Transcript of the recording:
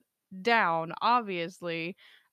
down. Obviously